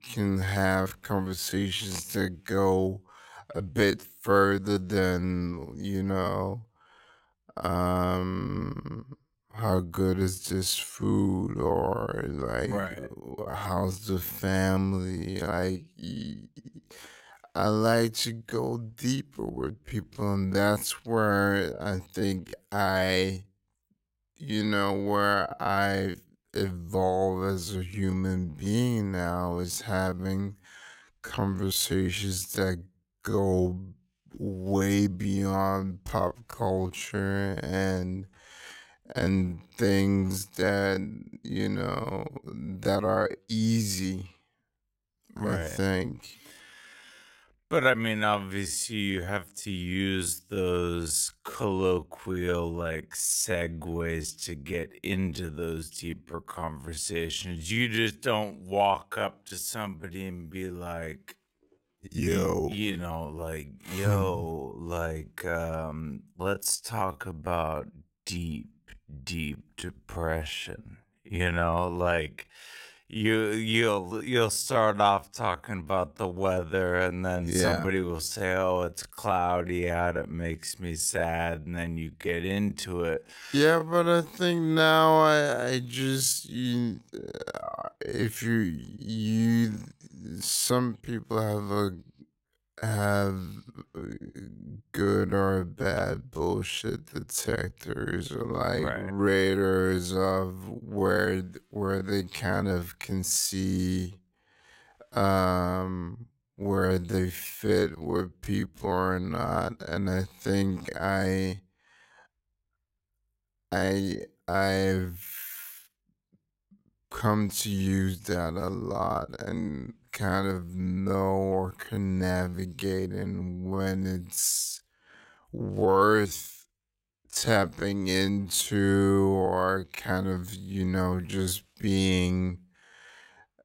can have conversations that go a bit further than you know um how good is this food or like right. how's the family like i like to go deeper with people and that's where i think i you know where i evolve as a human being now is having conversations that go way beyond pop culture and and things that you know that are easy i right. think but i mean obviously you have to use those colloquial like segues to get into those deeper conversations you just don't walk up to somebody and be like Yo. You, you know, like, yo, like, um, let's talk about deep, deep depression. You know, like you, you'll, you'll start off talking about the weather and then yeah. somebody will say, oh, it's cloudy out. It makes me sad. And then you get into it. Yeah. But I think now I, I just, you, if you, you, some people have a, have good or bad bullshit detectors or like right. radars of where, where they kind of can see, um, where they fit, with people or not. And I think I, I, I've. Come to use that a lot and kind of know or can navigate and when it's worth tapping into or kind of you know just being,